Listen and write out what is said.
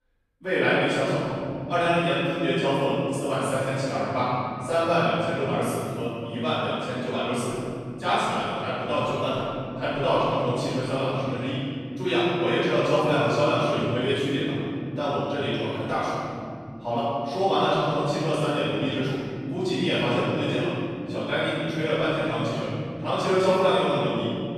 ，未来、理想、小鹏，二零二零年分别交付了四万三千七百二十八、三万两千六百二十四和一万两千九百六十四台，加起来呢还不到九万台，还不到长城汽车销量的十分之一。注意啊，我也知道交付量和销量是有微微区别的，但我们这里主要看大数。好了，说完了长城汽车三点牛逼之处，估计你也发现不对劲了。小丹尼，你吹了半天长城汽车，长城汽车交付量又那么牛逼